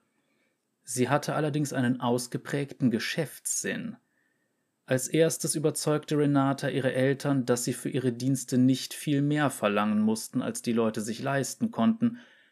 Sie hatte allerdings einen ausgeprägten Geschäftssinn. Als erstes überzeugte Renata ihre Eltern, dass sie für ihre Dienste nicht viel mehr verlangen mussten, als die Leute sich leisten konnten,